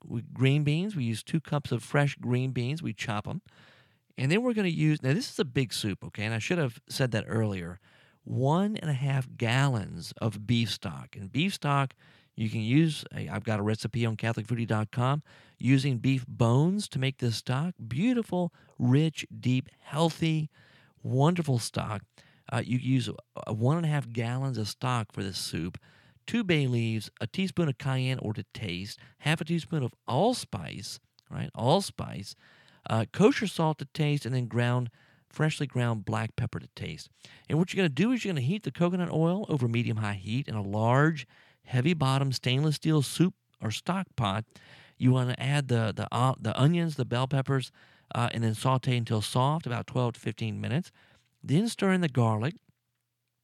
with green beans. We use two cups of fresh green beans. We chop them, and then we're going to use. Now this is a big soup, okay, and I should have said that earlier. One and a half gallons of beef stock and beef stock you can use a, I've got a recipe on catholicfoodie.com, using beef bones to make this stock. beautiful, rich, deep, healthy, wonderful stock. Uh, you use a, a one and a half gallons of stock for this soup, two bay leaves, a teaspoon of cayenne or to taste, half a teaspoon of allspice, right allspice, uh, kosher salt to taste and then ground, Freshly ground black pepper to taste. And what you're going to do is you're going to heat the coconut oil over medium high heat in a large, heavy bottom stainless steel soup or stock pot. You want to add the, the, uh, the onions, the bell peppers, uh, and then saute until soft about 12 to 15 minutes. Then stir in the garlic